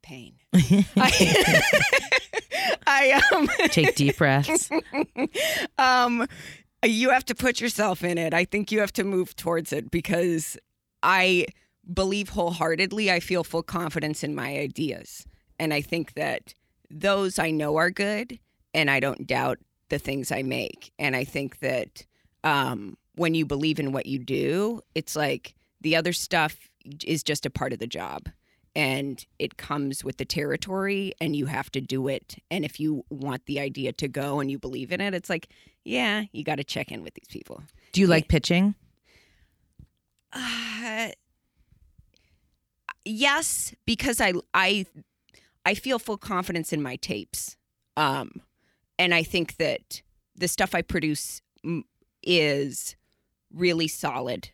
pain. I, um, Take deep breaths. um, you have to put yourself in it. I think you have to move towards it because I believe wholeheartedly. I feel full confidence in my ideas. And I think that those I know are good, and I don't doubt the things I make. And I think that um, when you believe in what you do, it's like the other stuff is just a part of the job. And it comes with the territory, and you have to do it. And if you want the idea to go and you believe in it, it's like, yeah, you got to check in with these people. Do you yeah. like pitching? Uh, yes, because I, I, I feel full confidence in my tapes. Um, and I think that the stuff I produce is really solid.